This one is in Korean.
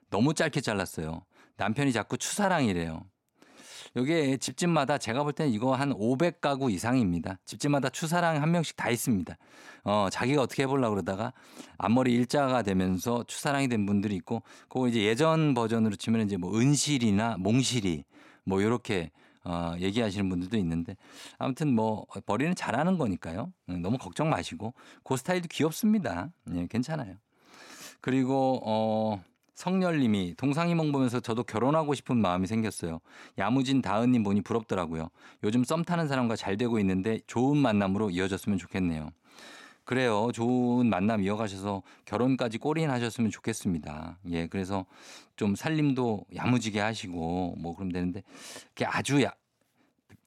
너무 짧게 잘랐어요. 남편이 자꾸 추사랑이래요. 여기 집집마다 제가 볼땐 이거 한 500가구 이상입니다. 집집마다 추사랑 한 명씩 다 있습니다. 어, 자기가 어떻게 해보려 고 그러다가 앞머리 일자가 되면서 추사랑이 된 분들이 있고 그거 이제 예전 버전으로 치면 이제 뭐 은실이나 몽실이 뭐요렇게 어, 얘기하시는 분들도 있는데. 아무튼 뭐, 버리는 잘하는 거니까요. 너무 걱정 마시고. 그 스타일도 귀엽습니다. 예, 네, 괜찮아요. 그리고, 어, 성렬 님이 동상이몽 보면서 저도 결혼하고 싶은 마음이 생겼어요. 야무진 다은님 보니 부럽더라고요. 요즘 썸 타는 사람과 잘 되고 있는데 좋은 만남으로 이어졌으면 좋겠네요. 그래요. 좋은 만남 이어가셔서 결혼까지 꼬리인 하셨으면 좋겠습니다. 예, 그래서 좀 살림도 야무지게 하시고 뭐그면 되는데, 게 아주 야.